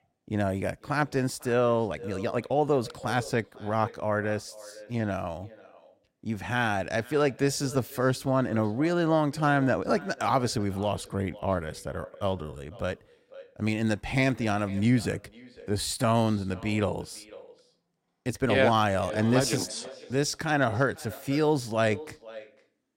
you know you got clapton still like neil young like all those classic rock artists you know you've had i feel like this is the first one in a really long time that we, like obviously we've lost great artists that are elderly but i mean in the pantheon of music the stones and the beatles it's been yeah. a while There's and this is, this kind of hurts it feels like